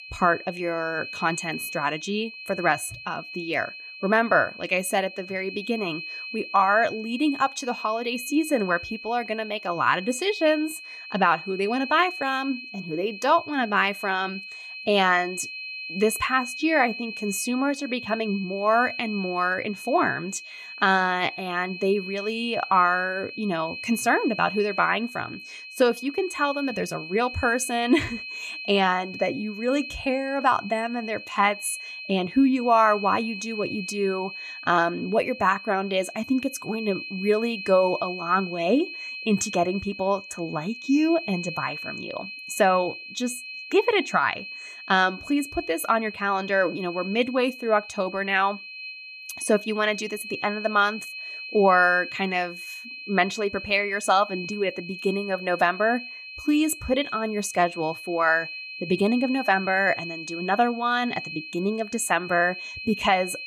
part of your content strategy for the rest of the year. Remember, like I said at the very beginning, we are leading up to the holiday season where people are going to make a lot of decisions about who they want to buy from and who they don't want to buy from. And this past year i think consumers are becoming more and more informed uh, and they really are you know concerned about who they're buying from so if you can tell them that there's a real person and that you really care about them and their pets and who you are why you do what you do um, what your background is i think it's going to really go a long way into getting people to like you and to buy from you so just give it a try um, please put this on your calendar you know we're midway through october now so if you want to do this at the end of the month or kind of mentally prepare yourself and do it at the beginning of november please put it on your schedule for the beginning of november and then do another one at the beginning of december because